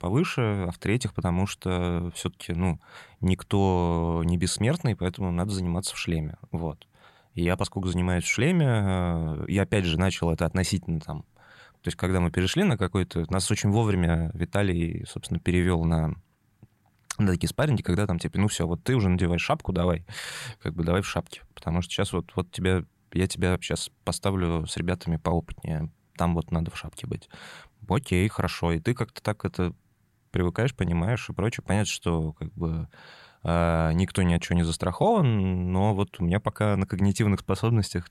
а в-третьих, потому что все-таки, ну, никто не бессмертный, поэтому надо заниматься в шлеме, вот. И я, поскольку занимаюсь в шлеме, я опять же начал это относительно там... То есть когда мы перешли на какой-то... Нас очень вовремя Виталий, собственно, перевел на... Да, такие спарринги, когда там тебе типа, ну все вот ты уже надевай шапку давай как бы давай в шапке потому что сейчас вот вот тебя я тебя сейчас поставлю с ребятами поопытнее там вот надо в шапке быть Окей, хорошо и ты как-то так это привыкаешь понимаешь и прочее понять что как бы никто ни о чем не застрахован, но вот у меня пока на когнитивных способностях